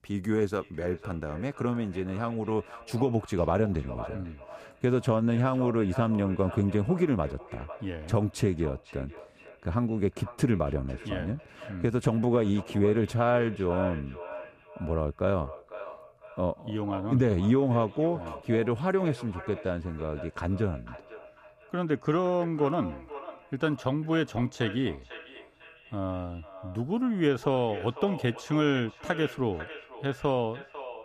비교해서 매입한 다음에 그러면 이제는 향후로 주거복지가 마련되는 거죠 음. 그래서 저는 향후로 2, 3년간 굉장히 호기를 맞았다. 예. 정책이었던 그 한국의 기틀을 마련할 수 있는 예. 음. 그래서 정부가 이 기회를 잘좀 뭐라 할까요. 어, 이용하는? 네, 이용하고 예. 기회를 활용했으면 좋겠다는 생각이 간절합니다. 그런데 그런 거는 일단 정부의 정책이 어~ 누구를 위해서 어떤 계층을 타겟으로 해서